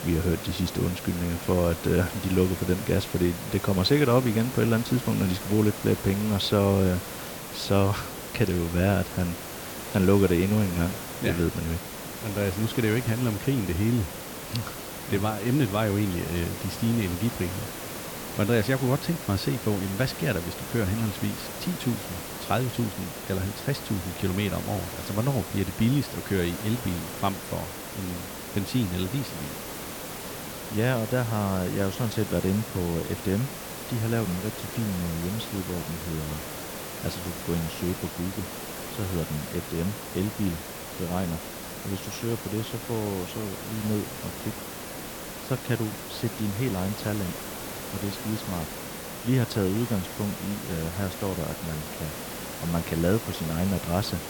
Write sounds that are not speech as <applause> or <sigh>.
vi har hørt de sidste undskyldninger for, at øh, de lukker for den gas. For det kommer sikkert op igen på et eller andet tidspunkt, når de skal bruge lidt flere penge, og så, øh, så kan det jo være, at han, han lukker det endnu en gang. Det ja. ved man jo ikke. Andreas, nu skal det jo ikke handle om krigen, det hele. <laughs> det var Emnet var jo egentlig øh, de stigende energipriser. Og Andreas, jeg kunne godt tænke mig at se på, jamen hvad sker der, hvis du kører henholdsvis 10.000, 30.000 eller 50.000 km om året? Altså, hvornår bliver det billigst at køre i elbil frem for en benzin- eller dieselbil? Ja, og der har jeg jo sådan set været inde på FDM. De har lavet en rigtig fin hjemmeside, hvor den hedder, altså du kan gå ind og søge på Google, så hedder den FDM Elbil Beregner. Og hvis du søger på det, så får så lige ned og klik, så kan du sætte din helt egen tal ind og det er smart. Vi har taget udgangspunkt i, øh, her står der, at man kan, om man kan lade på sin egen adresse,